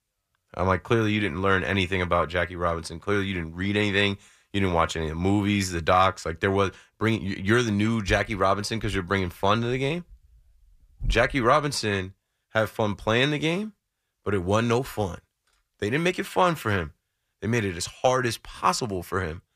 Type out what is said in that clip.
i'm like clearly you didn't learn anything about jackie robinson clearly you didn't read anything you didn't watch any of the movies the docs like there was bring you're the new jackie robinson because you're bringing fun to the game jackie robinson had fun playing the game but it wasn't no fun they didn't make it fun for him they made it as hard as possible for him